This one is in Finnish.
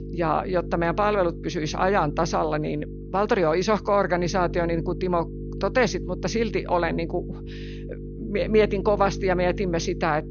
ja jotta meidän palvelut pysyisivät ajan tasalla, niin Valtori on iso organisaatio, niin kuin Timo totesit, mutta silti olen niin kuin, mietin kovasti ja mietimme sitä,